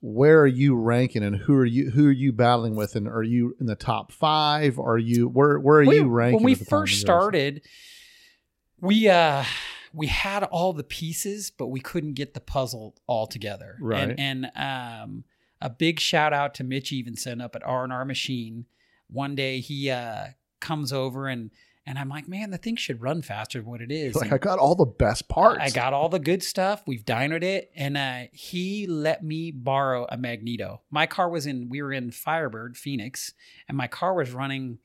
Where are you ranking, and who are you who are you battling with, and are you in the top five? Are you where where are we, you ranking? When we first started, side? we uh we had all the pieces, but we couldn't get the puzzle all together. Right, and, and um a big shout out to Mitch even up at R and R Machine. One day he uh comes over and. And I'm like, man, the thing should run faster than what it is. Like and I got all the best parts. I got all the good stuff. We've dynoed it, and uh he let me borrow a magneto. My car was in. We were in Firebird, Phoenix, and my car was running